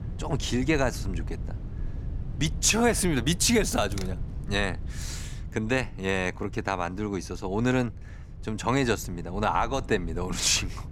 조금 길게 갔었으면 좋겠다. 미쳐했습니다. 미치겠어, 아주 그냥. 예. 근데, 예, 그렇게 다 만들고 있어서 오늘은 좀 정해졌습니다. 오늘 악어 때입니다, 오늘 주인공.